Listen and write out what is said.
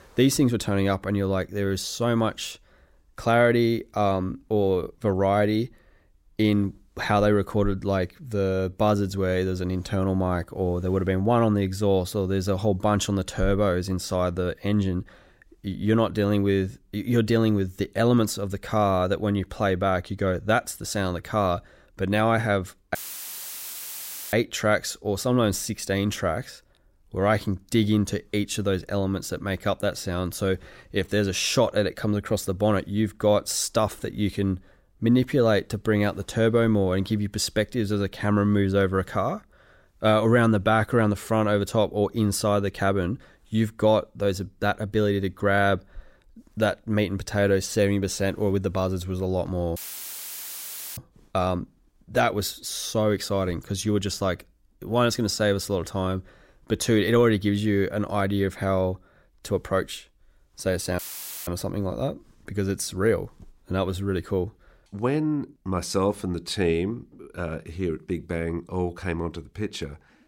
these things were turning up and you're like there is so much clarity um, or variety in how they recorded like the buzzards where there's an internal mic or there would have been one on the exhaust or there's a whole bunch on the turbos inside the engine you're not dealing with you're dealing with the elements of the car that when you play back you go that's the sound of the car. But now I have eight tracks or sometimes sixteen tracks where I can dig into each of those elements that make up that sound. So if there's a shot and it comes across the bonnet, you've got stuff that you can manipulate to bring out the turbo more and give you perspectives as a camera moves over a car uh, around the back, around the front, over top, or inside the cabin. You've got those that ability to grab that meat and potatoes 70% or with the buzzards was a lot more. Um, that was so exciting because you were just like, one, it's going to save us a lot of time, but two, it already gives you an idea of how to approach, say, a sound or something like that because it's real. And that was really cool. When myself and the team uh, here at Big Bang all came onto the picture,